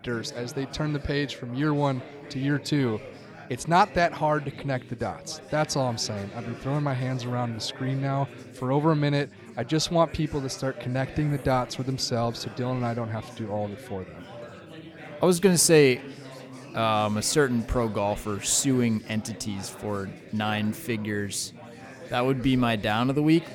as they turn the page from year one to year two. It's not that hard to connect the dots. That's all I'm saying. I've been throwing my hands around the screen now for over a minute. I just want people to start connecting the dots for themselves so Dylan and I don't have to do all of it for them. I was going to say um, a certain pro golfer suing entities for nine figures that would be my down of the week